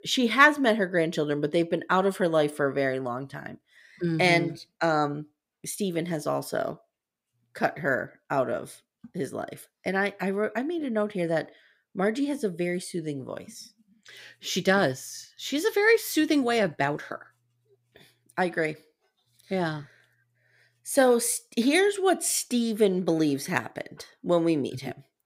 she has met her grandchildren, but they've been out of her life for a very long time. Mm-hmm. And um Stephen has also cut her out of his life. And I I wrote I made a note here that Margie has a very soothing voice. She does. She's a very soothing way about her. I agree. Yeah. So here's what Steven believes happened when we meet him.